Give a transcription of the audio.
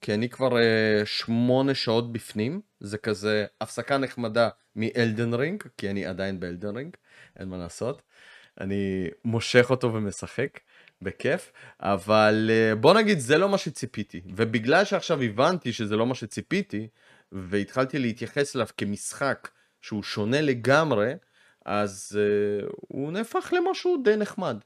כי אני כבר שמונה שעות בפנים. זה כזה הפסקה נחמדה מאלדן רינג כי אני עדיין באלדן רינג אין מה לעשות. אני מושך אותו ומשחק בכיף, אבל בוא נגיד זה לא מה שציפיתי. ובגלל שעכשיו הבנתי שזה לא מה שציפיתי, והתחלתי להתייחס אליו כמשחק שהוא שונה לגמרי אז euh, הוא נהפך למשהו די נחמד